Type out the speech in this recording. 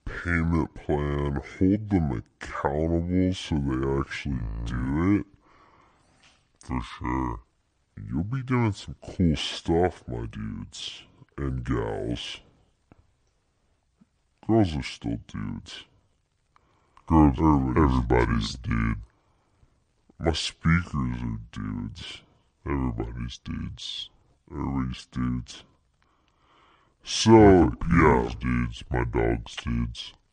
payment plan, hold them accountable so they actually mm-hmm. do it. For sure. You'll be doing some cool stuff, my dudes and gals. Girls are still dudes. Girls, everybody's, everybody's a dude. A dude. My speakers are dudes. Everybody's dudes. Everybody's dudes. So my computer's yeah, dudes. My dogs, dudes.